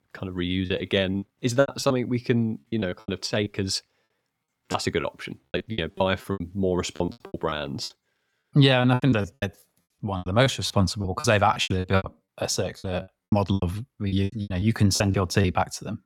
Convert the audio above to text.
kind of reuse it again is that something we can you know kind of take as that's a good option. Like you know, buy from more responsible brands. Yeah, and I think that they're one of the most responsible because they've actually built a circular model of reusing, You know, you can send your tea back to them,